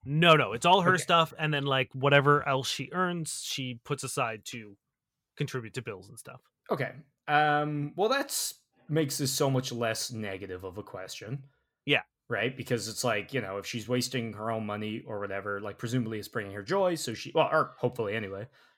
No, no, it's all her okay. stuff. And then, like, whatever else she earns, she puts aside to contribute to bills and stuff. Okay. Um, well, that makes this so much less negative of a question. Yeah. Right? Because it's like, you know, if she's wasting her own money or whatever, like, presumably it's bringing her joy. So she, well, or hopefully anyway.